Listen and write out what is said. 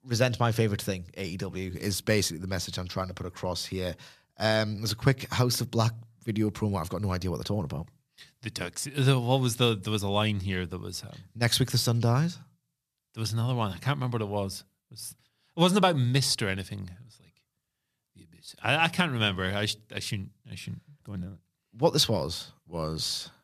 resent my favorite thing. AEW is basically the message I'm trying to put across here. There's um, a quick House of Black video promo. I've got no idea what they're talking about. The Ducks. What was the, there was a line here that was... Um, Next week the sun dies. There was another one. I can't remember what it was. It, was, it wasn't about mist or anything. It was like, so I, I can't remember. I, sh- I shouldn't I shouldn't go into it. What this was was